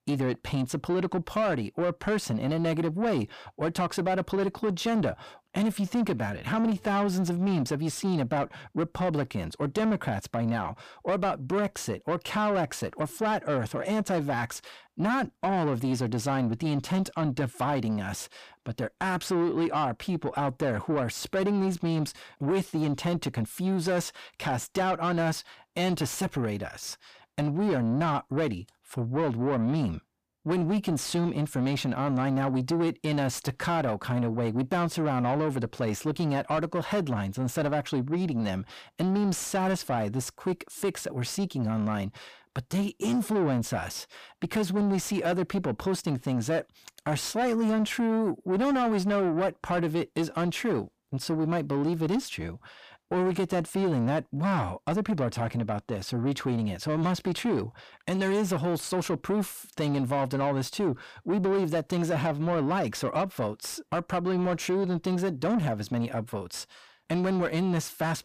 Either it paints a political party or a person in a negative way, or it talks about a political agenda. And if you think about it, how many thousands of memes have you seen about Republicans or Democrats by now, or about Brexit or CalExit or Flat Earth or Anti-Vax? Not all of these are designed with the intent on dividing us, but there absolutely are people out there who are spreading these memes with the intent to confuse us, cast doubt on us, and to separate us. And we are not ready for world war memes. When we consume information online, now we do it in a staccato kind of way. We bounce around all over the place looking at article headlines instead of actually reading them. And memes satisfy this quick fix that we're seeking online. But they influence us because when we see other people posting things that are slightly untrue, we don't always know what part of it is untrue. And so we might believe it is true. Or we get that feeling that, wow, other people are talking about this or retweeting it, so it must be true. And there is a whole social proof thing involved in all this, too. We believe that things that have more likes or upvotes are probably more true than things that don't have as many upvotes. And when we're in this fast